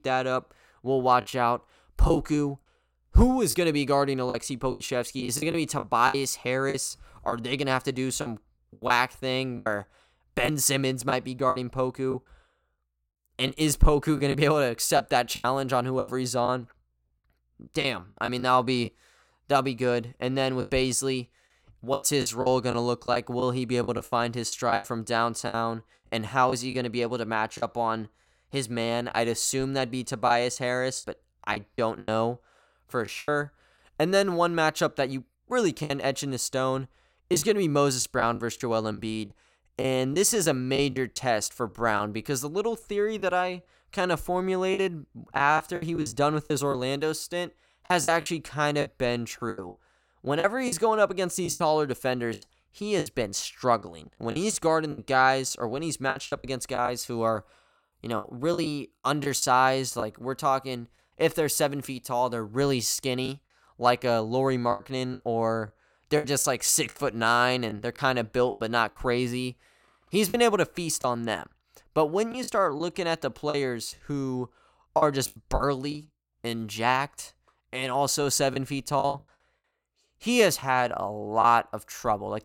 that up? We'll watch out. Poku, who is gonna be guarding Alexi Pokeshevsky? Is it gonna be Tobias Harris? Are they gonna have to do some whack thing where Ben Simmons might be guarding Poku? And is Poku gonna be able to accept that challenge on whoever he's on? Damn, I mean that'll be that'll be good. And then with Baisley, what's his role gonna look like? Will he be able to find his stride from downtown? And how is he gonna be able to match up on his man? I'd assume that'd be Tobias Harris, but I don't know for sure. And then one matchup that you really can etch into stone is gonna be Moses Brown versus Joel Embiid and this is a major test for brown because the little theory that i kind of formulated after he was done with his orlando stint has actually kind of been true whenever he's going up against these taller defenders he has been struggling when he's guarding the guys or when he's matched up against guys who are you know really undersized like we're talking if they're seven feet tall they're really skinny like a lori markman or they're just like six foot nine and they're kind of built but not crazy he's been able to feast on them but when you start looking at the players who are just burly and jacked and also seven feet tall he has had a lot of trouble